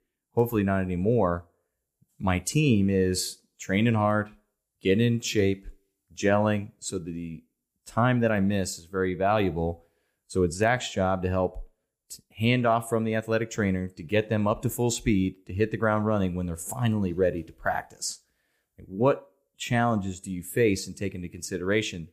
hopefully not anymore. My team is training hard, getting in shape, gelling. So the time that I miss is very valuable. So it's Zach's job to help hand off from the athletic trainer to get them up to full speed to hit the ground running when they're finally ready to practice. What challenges do you face and take into consideration?